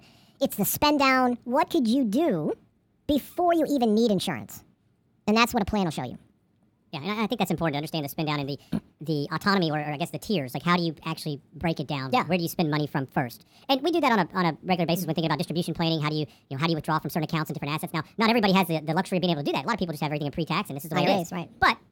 it's the spend down what could you do before you even need insurance, and that's what a plan will show you. Yeah, and I, I think that's important to understand the spin down and the the autonomy, or, or I guess the tiers. Like, how do you actually break it down? Yeah, where do you spend money from first? And we do that on a on a regular basis when thinking about distribution planning. How do you you know how do you withdraw from certain accounts and different assets? Now, not everybody has the the luxury of being able to do that. A lot of people just have everything in pre tax, and this is the way IRAs, it is. Right, but.